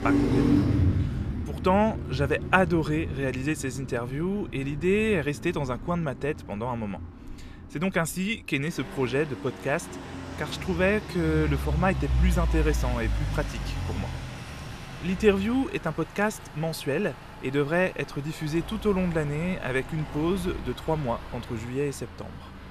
pas complètement. Pourtant, j'avais adoré réaliser ces interviews et l'idée est restée dans un coin de ma tête pendant un moment. C'est donc ainsi qu'est né ce projet de podcast, car je trouvais que le format était plus intéressant et plus pratique pour moi. L'interview est un podcast mensuel et devrait être diffusé tout au long de l'année avec une pause de trois mois entre juillet et septembre.